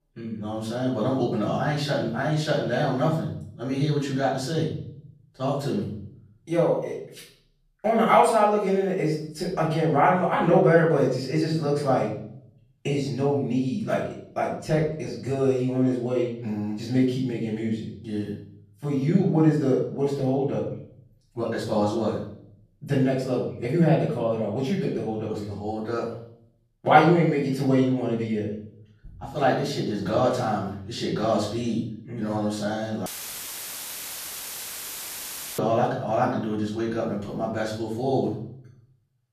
mm-hmm. know what I'm saying? But I'm open up. I ain't shutting. I ain't shutting down nothing. Let me hear what you got to say. Talk to me. Yo, if, on the outside looking in it's again. Bro, I know. I know better, but it just it just looks like it's no need. Like like tech is good. He on his way. Mm-hmm. Just make keep making music. Yeah. For you, what is the what's the hold up? Well, as far as what? The next level. If you had to call it out, what you think the hold up? What's is? the hold up? Why you ain't make it to where you want to be yet? I feel like this shit just God timing. This shit God speed. Mm. You know what I'm saying? Like it. All I all I can do is just wake up and put my best foot forward.